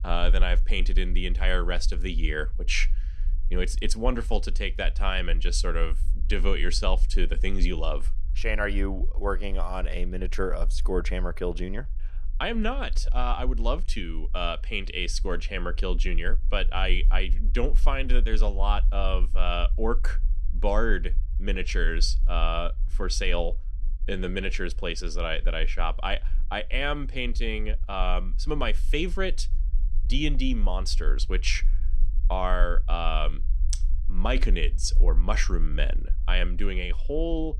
than I've painted in the entire rest of the year, which, you know, it's it's wonderful to take that time and just sort of devote yourself to the things you love. Shane, are you working on a miniature of Scourge Kill Jr.? I am not. Uh, I would love to uh, paint a scourge Hammer Kill junior, but I I don't find that there's a lot of uh, orc bard miniatures uh, for sale in the miniatures places that I that I shop. I I am painting um, some of my favorite D and D monsters, which are um, myconids or mushroom men. I am doing a whole